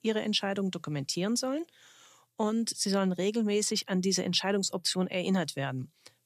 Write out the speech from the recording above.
ihre Entscheidung dokumentieren sollen und sie sollen regelmäßig an diese Entscheidungsoption erinnert werden.